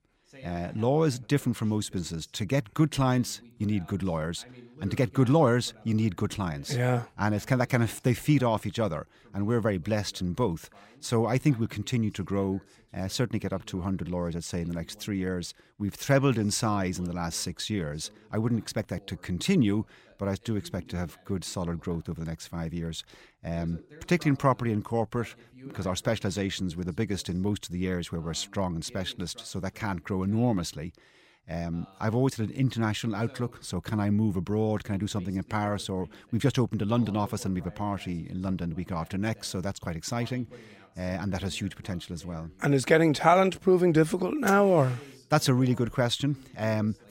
Uh, law is different from most businesses. To get good clients, you need good lawyers, and to get good lawyers, you need good clients. Yeah. and it's kind of that kind of they feed off each other. And we're very blessed in both. So I think we'll continue to grow. Uh, certainly, get up to hundred lawyers, I'd say, in the next three years. We've trebled in size in the last six years. I wouldn't expect that to continue, but I do expect to have good, solid growth over the next five years. Um, Particularly in property and corporate, because our specialisations were the biggest in most of the years where we're strong and specialist. So that can't grow enormously. Um, I've always had an international outlook. So can I move abroad? Can I do something in Paris? Or we've just opened a London office and we have a party in London the week after next. So that's quite exciting, uh, and that has huge potential as well. And is getting talent proving difficult now, or? That's a really good question. Um,